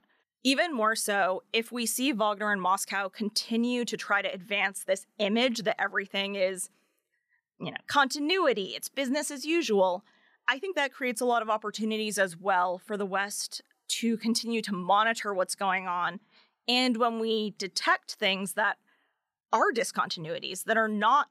Even more so, if we see Wagner and Moscow continue to try to advance this image that everything is, you know, continuity. It's business as usual. I think that creates a lot of opportunities as well for the West to continue to monitor what's going on. And when we detect things that are discontinuities, that are not